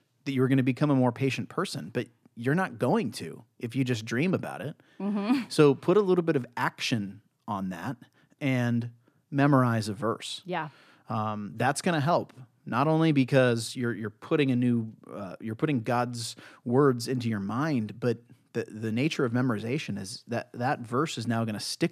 that you were going to become a more patient person but you're not going to if you just dream about it mm-hmm. so put a little bit of action on that and memorize a verse yeah um, that's going to help not only because you're, you're putting a new uh, you're putting god's words into your mind but the, the nature of memorization is that that verse is now going to